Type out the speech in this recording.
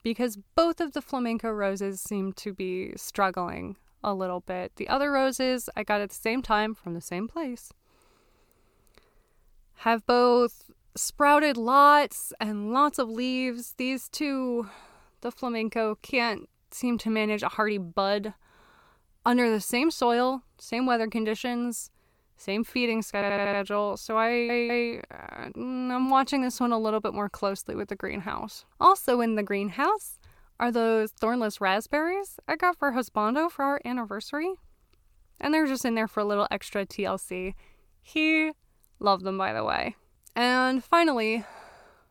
because both of the flamenco roses seem to be struggling a little bit the other roses i got at the same time from the same place have both sprouted lots and lots of leaves. These two, the flamenco, can't seem to manage a hardy bud under the same soil, same weather conditions, same feeding schedule. So I, uh, I'm watching this one a little bit more closely with the greenhouse. Also in the greenhouse are those thornless raspberries I got for Husbando for our anniversary, and they're just in there for a little extra TLC. He, loved them by the way. And finally,